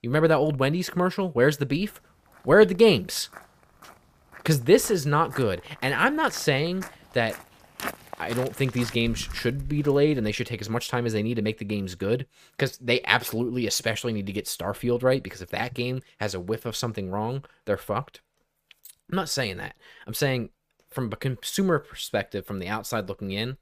You remember that old Wendy's commercial? Where's the beef? Where are the games? Because this is not good. And I'm not saying that I don't think these games should be delayed and they should take as much time as they need to make the games good. Because they absolutely, especially need to get Starfield right. Because if that game has a whiff of something wrong, they're fucked. I'm not saying that. I'm saying. From a consumer perspective, from the outside looking in,